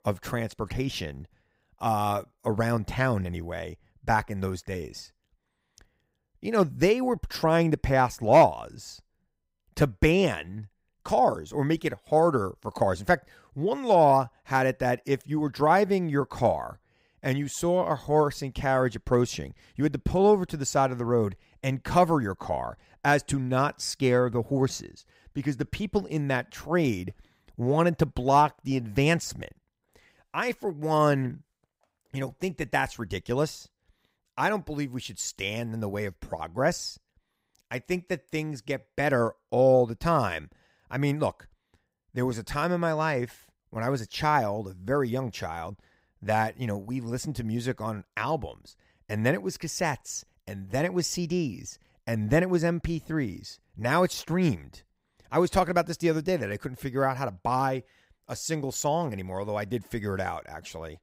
of transportation uh, around town, anyway, back in those days. You know, they were trying to pass laws to ban cars or make it harder for cars. In fact, one law had it that if you were driving your car, and you saw a horse and carriage approaching you had to pull over to the side of the road and cover your car as to not scare the horses because the people in that trade wanted to block the advancement i for one you know think that that's ridiculous i don't believe we should stand in the way of progress i think that things get better all the time i mean look there was a time in my life when i was a child a very young child that, you know, we listened to music on albums, and then it was cassettes, and then it was CDs, and then it was MP3s. Now it's streamed. I was talking about this the other day that I couldn't figure out how to buy a single song anymore, although I did figure it out, actually.